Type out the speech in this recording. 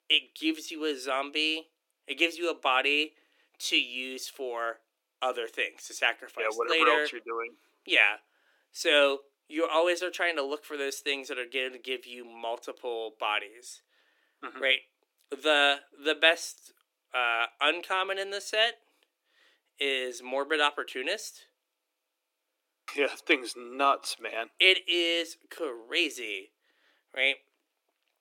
it gives you a zombie. It gives you a body to use for other things. To sacrifice Yeah. whatever later. else you're doing. Yeah. So you always are trying to look for those things that are gonna give you multiple bodies. Mm-hmm. Right. The the best uh uncommon in the set is morbid opportunist, yeah? That things nuts, man. It is crazy, right?